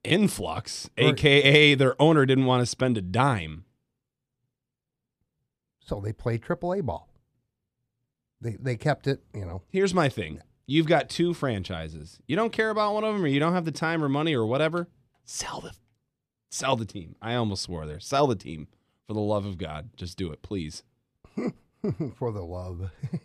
influx For- aka their owner didn't want to spend a dime so they play triple a ball they they kept it you know here's my thing you've got two franchises you don't care about one of them or you don't have the time or money or whatever sell the sell the team i almost swore there sell the team for the love of god just do it please for the love